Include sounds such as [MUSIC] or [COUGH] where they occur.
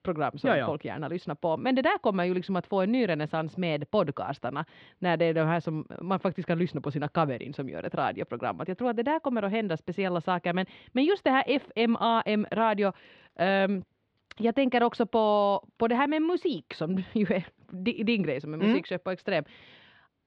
program som ja, ja. folk gärna lyssnar på. Men det där kommer ju liksom att få en ny renässans med podcastarna. När det är de här som man faktiskt kan lyssna på sina kaverin som gör ett radioprogram. Och jag tror att det där kommer att hända speciella saker. Men, men just det här FMAM radio ähm, jag tänker också på, på det här med musik, som ju [LAUGHS] är din grej som är musik, mm. chef, på musikköp extrem